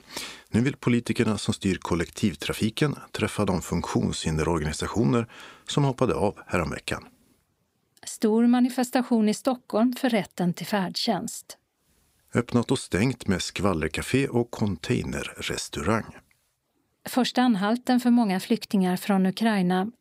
Nu vill politikerna som styr kollektivtrafiken träffa de funktionshinderorganisationer som hoppade av härom veckan. Stor manifestation i Stockholm för rätten häromveckan. Öppnat och stängt med skvallercafé och containerrestaurang. Första anhalten för många flyktingar från Ukraina